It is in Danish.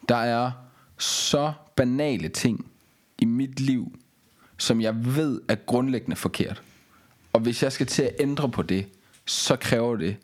Der er så banale ting i mit liv, som jeg ved, er grundlæggende forkert. Og hvis jeg skal til at ændre på det, så kræver det,